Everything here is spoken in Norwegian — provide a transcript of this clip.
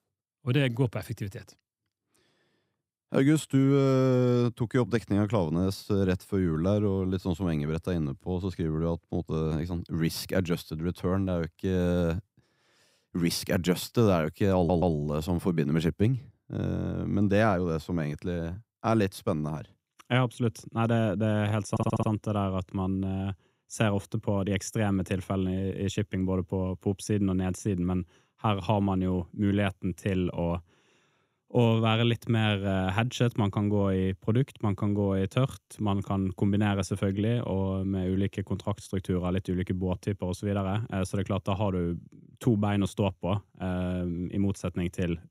Og det går på effektivitet. August, du uh, tok opp dekning av Klavenes rett før jul der, og litt sånn som Engebrett er inne på, så skriver du at på en måte, ikke risk adjusted return det er jo ikke risk-adjusted, Det er jo ikke alle som forbinder med shipping, uh, men det er jo det som egentlig det er litt spennende her. Ja, absolutt. Nei, det, det er helt sant det der at man eh, ser ofte på de ekstreme tilfellene i, i shipping både på, på oppsiden og nedsiden. Men her har man jo muligheten til å, å være litt mer eh, hedget. Man kan gå i produkt, man kan gå i tørt. Man kan kombinere selvfølgelig og med ulike kontraktstrukturer, litt ulike båttyper osv. Så, eh, så det er klart, da har du to bein å stå på, uh, I motsetning til,